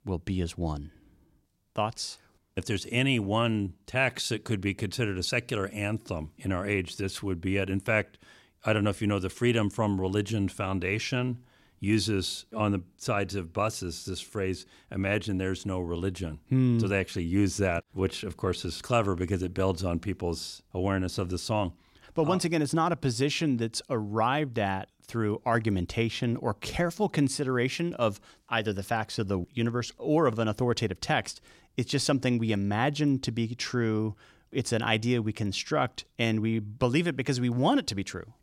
will be as one. Thoughts? If there's any one text that could be considered a secular anthem in our age, this would be it. In fact, I don't know if you know, the Freedom from Religion Foundation uses on the sides of buses this phrase, imagine there's no religion. Hmm. So they actually use that, which of course is clever because it builds on people's awareness of the song. But once um, again, it's not a position that's arrived at through argumentation or careful consideration of either the facts of the universe or of an authoritative text it's just something we imagine to be true it's an idea we construct and we believe it because we want it to be true